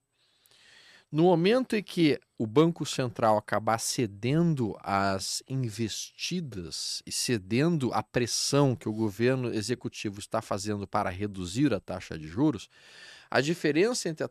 No momento em que o Banco Central acabar cedendo as investidas e cedendo a pressão que o governo executivo está fazendo para reduzir a taxa de juros, a diferença entre a